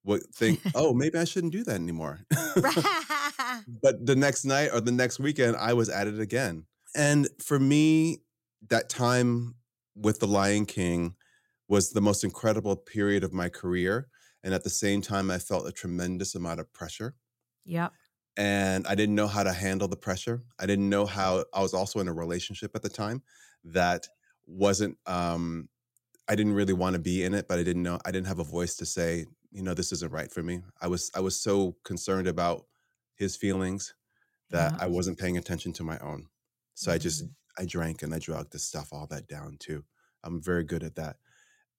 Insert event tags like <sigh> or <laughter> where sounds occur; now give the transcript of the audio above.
think oh maybe i shouldn't do that anymore <laughs> <laughs> but the next night or the next weekend i was at it again and for me that time with the lion king was the most incredible period of my career and at the same time i felt a tremendous amount of pressure yep. and i didn't know how to handle the pressure i didn't know how i was also in a relationship at the time that wasn't um, i didn't really want to be in it but i didn't know i didn't have a voice to say you know this isn't right for me i was i was so concerned about his feelings that yeah. i wasn't paying attention to my own so mm-hmm. i just i drank and i drugged the stuff all that down too i'm very good at that